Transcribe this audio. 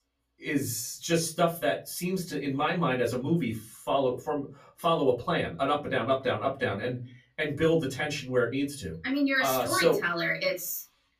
Is just stuff that seems to, in my mind, as a movie follow form, follow a plan, an up and down, up down, up down, and and build the tension where it needs to. I mean, you're a storyteller. Uh, so it's